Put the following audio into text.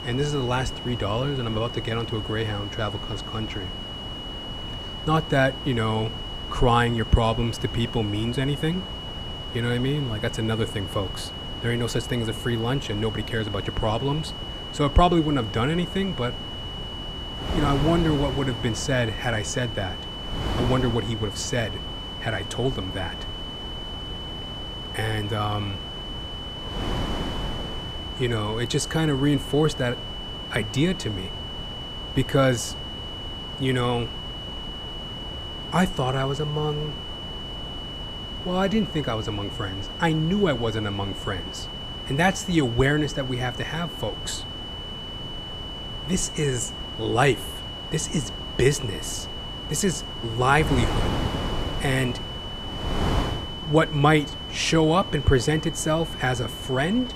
and this is the last 3 dollars and I'm about to get onto a Greyhound travel across country." Not that, you know, crying your problems to people means anything. You know what I mean? Like that's another thing, folks. There ain't no such thing as a free lunch and nobody cares about your problems. So I probably wouldn't have done anything, but you know, I wonder what would have been said had I said that. I wonder what he would have said had I told him that. And, um, you know, it just kind of reinforced that idea to me because, you know, I thought I was among, well, I didn't think I was among friends. I knew I wasn't among friends. And that's the awareness that we have to have, folks. This is life, this is business, this is livelihood. And, what might show up and present itself as a friend